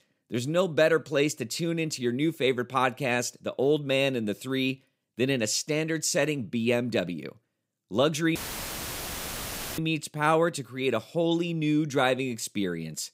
there's no better place to tune into your new favorite podcast, The Old Man and the Three, than in a standard setting BMW luxury meets power to create a wholly new driving experience